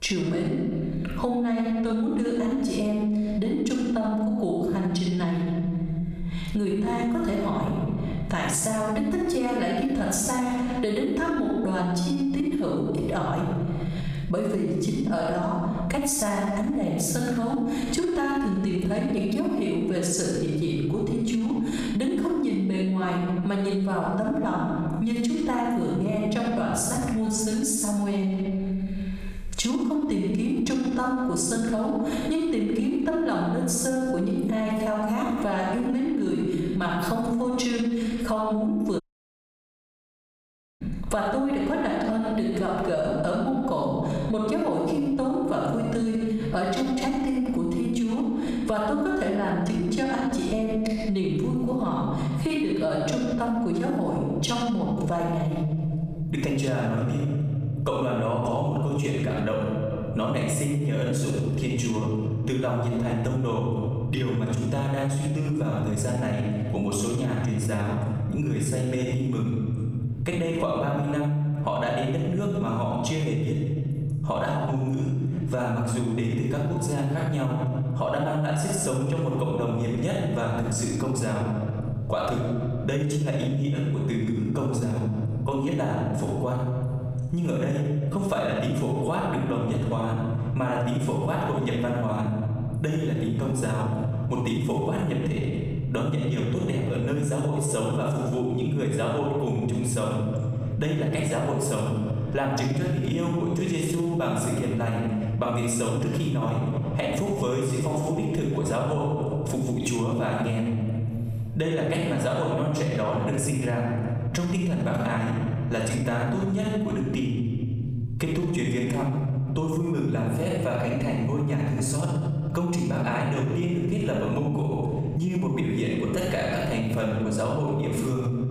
trìu mến. Hôm nay tôi muốn đưa anh chị em đến trung tâm của cuộc hành trình này. Người ta có thể hỏi, tại sao đức thánh cha lại đi thật xa để đến thăm một đoàn chiên tín hữu ít ỏi? Bởi vì chính ở đó, Khách xa ánh đèn sân khấu, chúng ta thường tìm thấy những dấu hiệu về sự hiện diện của Thiên Chúa, đứng không nhìn bề ngoài mà nhìn vào tấm lòng, như chúng ta vừa nghe trong đoạn sách ngôn sứ Samuel. Chúa không tìm kiếm trung tâm của sân khấu, nhưng tìm kiếm tấm lòng đơn sơ của những ai khao khát và yêu mến người mà không phô trương, không muốn vượt và tôi đã có đặc ân được gặp gỡ ở Mông Cổ, một giáo hội khiêm tốn và vui tươi ở trong trái tim của Thiên Chúa, và tôi có thể làm chứng cho anh chị em niềm vui của họ khi được ở trung tâm của giáo hội trong một vài ngày. Đức Thanh Cha nói tiếp, cộng đoàn đó có một câu chuyện cảm động. Nó nảy sinh nhờ ân sủng của Thiên Chúa, từ lòng nhiệt thành tông đồ, điều mà chúng ta đang suy tư vào thời gian này của một số nhà truyền giáo, những người say mê tin mừng, Cách đây khoảng 30 năm, họ đã đến đất nước mà họ chưa hề biết. Họ đã học ngôn ngữ và mặc dù đến từ các quốc gia khác nhau, họ đã mang lại sức sống cho một cộng đồng hiệp nhất và thực sự công giáo. Quả thực, đây chính là ý nghĩa của từ ngữ công giáo, có nghĩa là phổ quát. Nhưng ở đây, không phải là tính phổ quát được đồng nhất hóa, mà là tính phổ quát hội nhập văn hóa. Đây là tính công giáo, một tính phổ quát nhập thể đón nhận điều tốt đẹp ở nơi giáo hội sống và phục vụ những người giáo hội cùng chung sống. Đây là cách giáo hội sống, làm chứng cho tình yêu của Chúa Giêsu bằng sự hiền lành, bằng việc sống trước khi nói, hạnh phúc với sự phong phú đích thực của giáo hội, phục vụ Chúa và anh em. Đây là cách mà giáo hội non trẻ đó đã được sinh ra, trong tinh thần bác ái là chứng tá tốt nhất của đức tin. Kết thúc chuyến viếng thăm, tôi vui mừng làm phép và khánh thành ngôi nhà thương xót, công trình bác ái đầu tiên được thiết lập ở Mông Cổ như một biểu hiện của tất cả các thành phần của giáo hội địa phương.